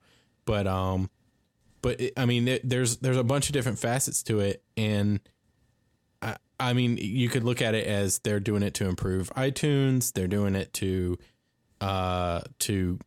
But um, but it, I mean, it, there's there's a bunch of different facets to it, and I I mean, you could look at it as they're doing it to improve iTunes, they're doing it to uh to